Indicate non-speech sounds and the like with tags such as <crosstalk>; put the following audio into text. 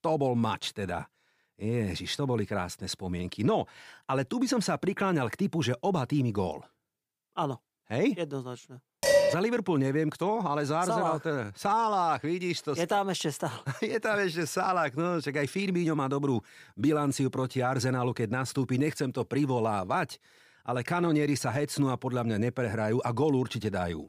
to bol mač teda Ježiš, to boli krásne spomienky, no, ale tu by som sa prikláňal k typu, že oba týmy gól Áno, jednoznačne Za Liverpool neviem kto, ale za Arsena... Teda. Sálach, vidíš to Je sta... tam ešte stále <laughs> Je tam ešte Sálak. no, aj Firmino má dobrú bilanciu proti Arsenalu, keď nastúpi, nechcem to privolávať ale kanonieri sa hecnú a podľa mňa neprehrajú a gól určite dajú.